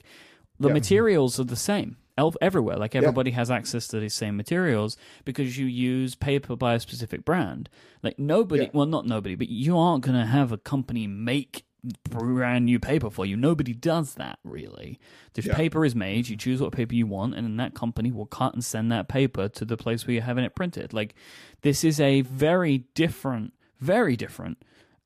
the yeah, materials mm-hmm. are the same el- everywhere. Like everybody yeah. has access to these same materials because you use paper by a specific brand. Like nobody, yeah. well, not nobody, but you aren't going to have a company make brand new paper for you nobody does that really. if yeah. paper is made, you choose what paper you want, and then that company will cut and send that paper to the place where you're having it printed like this is a very different very different